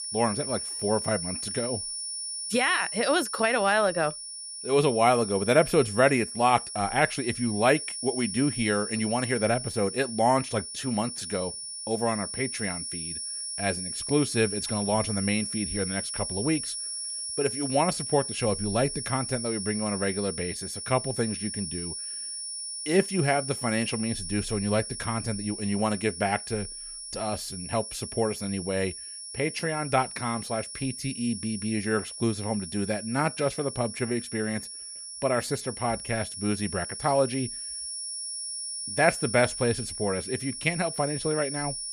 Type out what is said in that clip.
lauren was that like four or five months ago yeah it was quite a while ago it was a while ago but that episode's ready it's locked uh, actually if you like what we do here and you want to hear that episode it launched like two months ago over on our patreon feed as an exclusive it's going to launch on the main feed here in the next couple of weeks but if you want to support the show if you like the content that we bring you on a regular basis a couple things you can do if you have the financial means to do so and you like the content that you and you want to give back to, to us and help support us in any way patreon.com slash ptebb is your exclusive home to do that not just for the pub trivia experience but our sister podcast boozy bracketology that's the best place to support us if you can't help financially right now